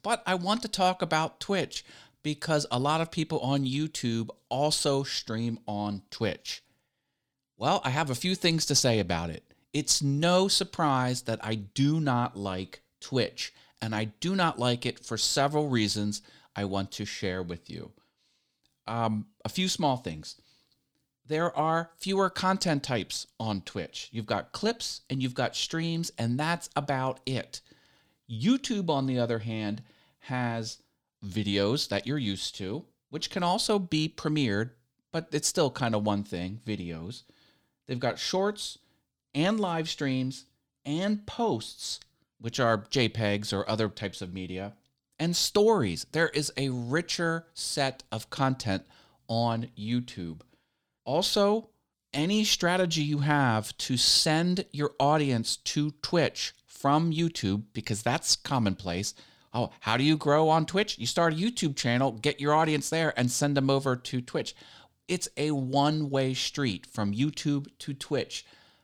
but I want to talk about Twitch because a lot of people on YouTube also stream on Twitch. Well, I have a few things to say about it. It's no surprise that I do not like Twitch, and I do not like it for several reasons I want to share with you. Um, a few small things. There are fewer content types on Twitch. You've got clips and you've got streams, and that's about it. YouTube, on the other hand, has videos that you're used to, which can also be premiered, but it's still kind of one thing videos. They've got shorts and live streams and posts, which are JPEGs or other types of media. And stories. There is a richer set of content on YouTube. Also, any strategy you have to send your audience to Twitch from YouTube, because that's commonplace. Oh, how do you grow on Twitch? You start a YouTube channel, get your audience there, and send them over to Twitch. It's a one way street from YouTube to Twitch.